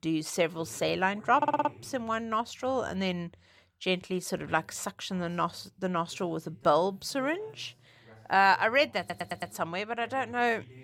do several saline drops in one nostril and then gently sort of like suction the, nost- the nostril with a bulb syringe. Uh, I read that somewhere, but I don't know.